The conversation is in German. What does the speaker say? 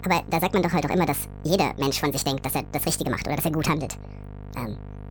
Aber da sagt man doch halt auch immer, dass jeder Mensch von sich denkt, dass er das Richtige macht oder dass er gut handelt. Ähm.